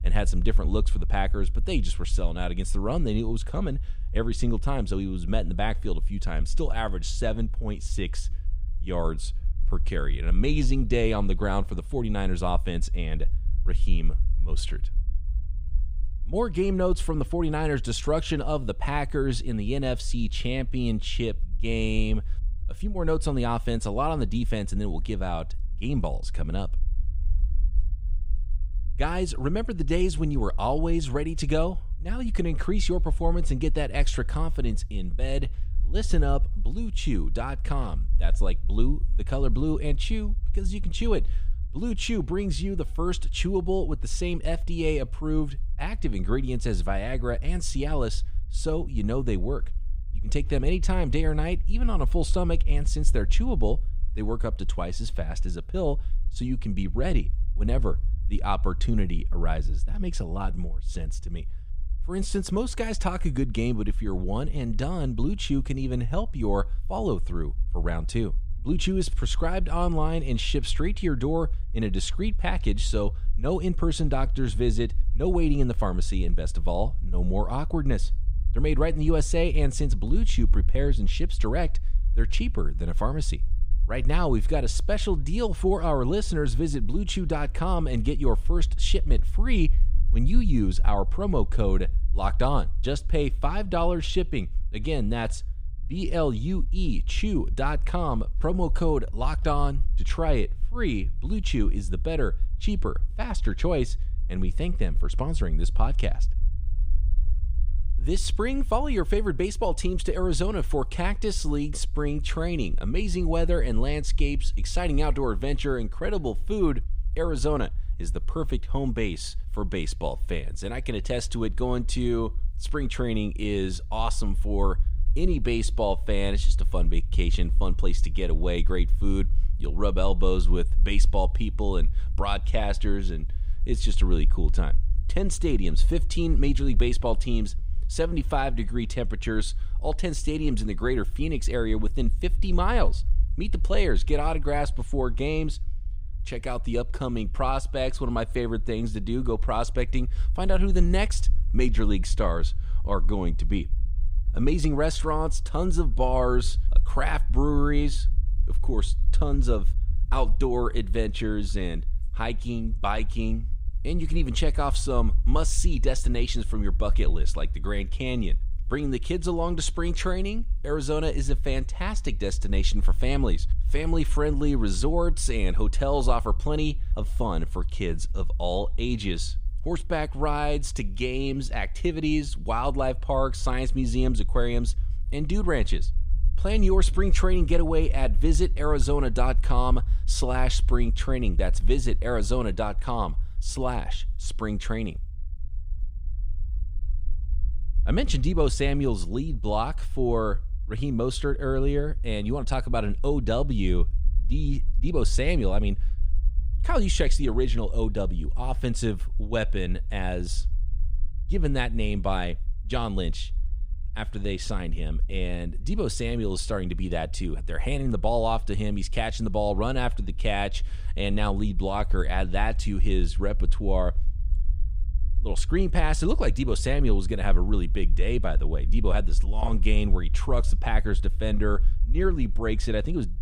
and had some different looks for the Packers, but they just were selling out against the run. They knew it was coming every single time. So he was met in the backfield a few times. Still averaged 7.6 yards per carry. An amazing day on the ground for the 49ers offense and Raheem Mostert. More game notes from the 49ers' destruction of the Packers in the NFC Championship game. A few more notes on the offense, a lot on the defense, and then we'll give out game balls coming up. Guys, remember the days when you were always ready to go? Now you can increase your performance and get that extra confidence in bed. Listen up, bluechew.com. That's like blue, the color blue, and chew because you can chew it. Blue Chew brings you the first chewable with the same FDA approved active ingredients as Viagra and Cialis, so you know they work. You can take them anytime, day or night, even on a full stomach, and since they're chewable, they work up to twice as fast as a pill, so you can be ready whenever the opportunity arises. That makes a lot more sense to me. For instance, most guys talk a good game, but if you're one and done, Blue Chew can even help your follow through for round two. Blue Chew is prescribed online and shipped straight to your door in a discreet package, so no in person doctor's visit, no waiting in the pharmacy, and best of all, no more awkwardness. They're made right in the USA, and since Blue Chew prepares and ships direct, they're cheaper than a pharmacy. Right now, we've got a special deal for our listeners. Visit BlueChew.com and get your first shipment free when you use our promo code LOCKED ON. Just pay $5 shipping. Again, that's b-l-u-e-chew.com promo code locked on to try it free blue chew is the better cheaper faster choice and we thank them for sponsoring this podcast this spring follow your favorite baseball teams to arizona for cactus league spring training amazing weather and landscapes exciting outdoor adventure incredible food arizona is the perfect home base for baseball fans and i can attest to it going to spring training is awesome for any baseball fan, it's just a fun vacation, fun place to get away, great food. You'll rub elbows with baseball people and broadcasters, and it's just a really cool time. 10 stadiums, 15 major league baseball teams, 75 degree temperatures. All 10 stadiums in the greater Phoenix area within 50 miles. Meet the players, get autographs before games, check out the upcoming prospects. One of my favorite things to do go prospecting, find out who the next major league stars are going to be. Amazing restaurants, tons of bars, craft breweries, of course, tons of outdoor adventures and hiking, biking. And you can even check off some must see destinations from your bucket list, like the Grand Canyon. Bringing the kids along to spring training, Arizona is a fantastic destination for families. Family friendly resorts and hotels offer plenty of fun for kids of all ages horseback rides to games, activities, wildlife parks, science museums, aquariums, and dude ranches. Plan your spring training getaway at visitarizona.com slash spring training. That's visitarizona.com slash spring training. I mentioned Debo Samuel's lead block for Raheem Mostert earlier, and you want to talk about an OW, Debo Samuel, I mean, Kyle Yuschek's the original OW, offensive weapon, as given that name by John Lynch after they signed him. And Debo Samuel is starting to be that, too. They're handing the ball off to him. He's catching the ball, run after the catch, and now lead blocker. Add that to his repertoire. Little screen pass. It looked like Debo Samuel was going to have a really big day, by the way. Debo had this long gain where he trucks the Packers' defender, nearly breaks it. I think it was